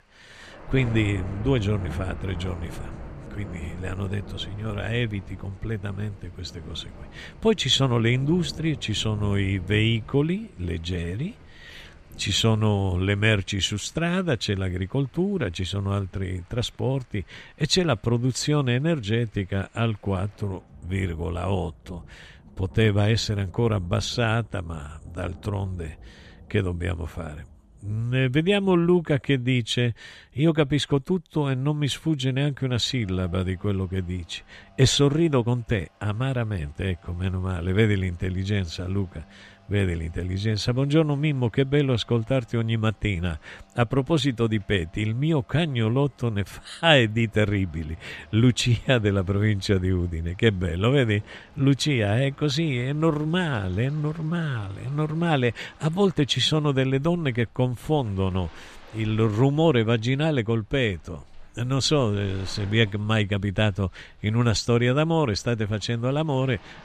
quindi due giorni fa, tre giorni fa quindi le hanno detto signora eviti completamente queste cose qui. Poi ci sono le industrie, ci sono i veicoli leggeri, ci sono le merci su strada, c'è l'agricoltura, ci sono altri trasporti e c'è la produzione energetica al 4,8. Poteva essere ancora abbassata ma d'altronde che dobbiamo fare? Vediamo Luca che dice io capisco tutto e non mi sfugge neanche una sillaba di quello che dici e sorrido con te amaramente ecco, meno male. Vedi l'intelligenza, Luca. Vede l'intelligenza. Buongiorno Mimmo, che bello ascoltarti ogni mattina. A proposito di peti, il mio cagnolotto ne fa e di terribili. Lucia della provincia di Udine. Che bello, vedi? Lucia, è così, è normale, è normale, è normale. A volte ci sono delle donne che confondono il rumore vaginale col peto. Non so se vi è mai capitato in una storia d'amore, state facendo l'amore,